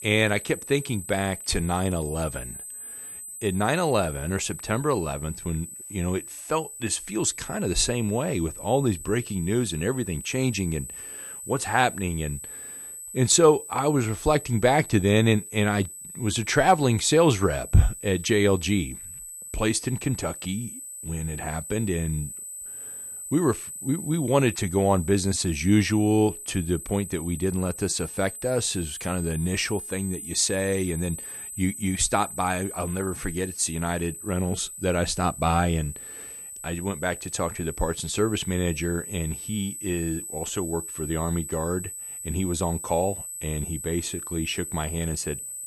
and i kept thinking back to 9-11 at 9-11 or september 11th when you know it felt this feels kind of the same way with all these breaking news and everything changing and What's happening, and and so I was reflecting back to then, and, and I was a traveling sales rep at JLG, placed in Kentucky when it happened, and we were we we wanted to go on business as usual to the point that we didn't let this affect us. Is kind of the initial thing that you say, and then you you stop by. I'll never forget. It's the United Rentals that I stopped by, and. I went back to talk to the parts and service manager, and he is also worked for the Army Guard, and he was on call, and he basically shook my hand and said,